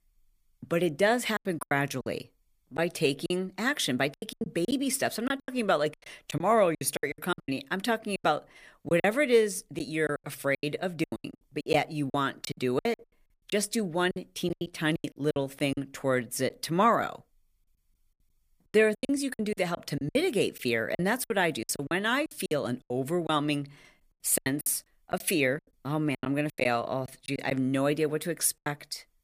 But it does happen gradually by taking action, by taking baby steps. I'm not talking about like tomorrow you start your company. I'm talking about whatever it is that you're afraid of doing, but yet you want to do it, just do one teeny tiny little thing towards it tomorrow. There are things you can do that help to mitigate fear, and that's what I do. So when I feel an overwhelming sense of fear oh man, I'm gonna fail. Oh, gee, I have no idea what to expect.